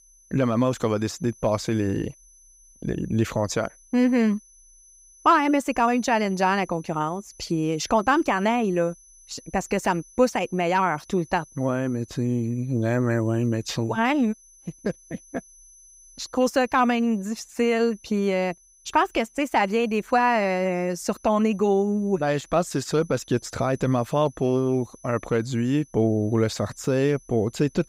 le moment où on qu'on va décider de passer les, les, les frontières. hum mmh. Ouais, mais c'est quand même challengeant, la concurrence. Puis je suis contente qu'elle aille, là, parce que ça me pousse à être meilleur tout le temps. Ouais, mais tu sais... Ouais, mais tu Ouais. je trouve ça quand même difficile, puis... Euh... Je pense que, tu sais, ça vient des fois euh, sur ton ego. Bien, je pense que c'est ça, parce que tu travailles tellement fort pour un produit, pour le sortir, pour, tu sais,